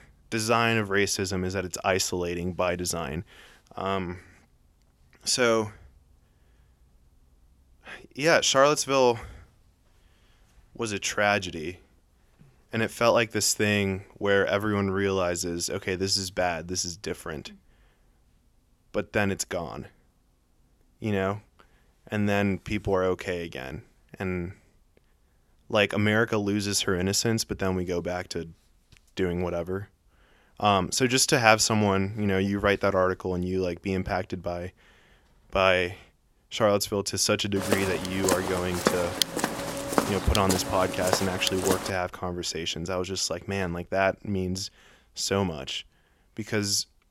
design of racism is that it's isolating by design. Um, so yeah, Charlottesville was a tragedy, and it felt like this thing where everyone realizes, okay, this is bad, this is different. But then it's gone. You know and then people are okay again and like america loses her innocence but then we go back to doing whatever um, so just to have someone you know you write that article and you like be impacted by by charlottesville to such a degree that you are going to you know put on this podcast and actually work to have conversations i was just like man like that means so much because